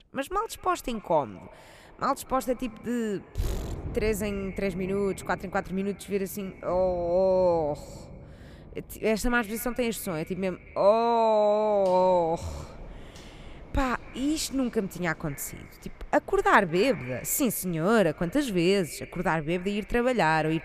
mas mal disposta em Mal disposta é tipo de 3 em 3 minutos, 4 em 4 minutos, vir assim Oh. Esta disposição tem este som, é tipo mesmo Oh. E isto nunca me tinha acontecido. Tipo, acordar bêbada, sim senhora, quantas vezes? Acordar bêbada e ir trabalhar, ou ir